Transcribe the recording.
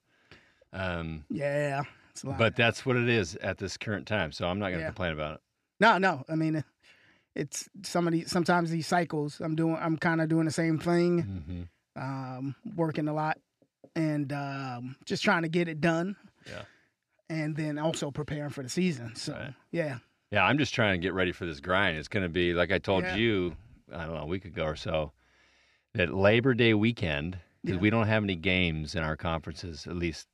Um, yeah. It's but that's what it is at this current time. So I'm not going to yeah. complain about it. No, no. I mean, uh, it's some of these. Sometimes these cycles. I'm doing. I'm kind of doing the same thing, mm-hmm. um, working a lot, and um, just trying to get it done. Yeah. And then also preparing for the season. So right. yeah. Yeah, I'm just trying to get ready for this grind. It's going to be like I told yeah. you, I don't know a week ago or so, that Labor Day weekend because yeah. we don't have any games in our conferences, at least